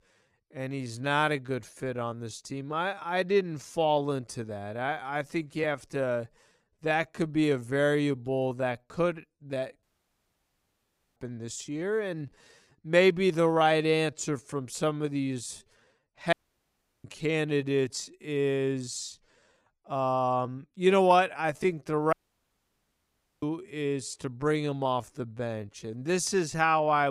and he's not a good fit on this team. I, I didn't fall into that. I, I think you have to, that could be a variable that could, that happen this year. And maybe the right answer from some of these head coaching candidates is um, you know what? I think the right is to bring him off the bench. And this is how I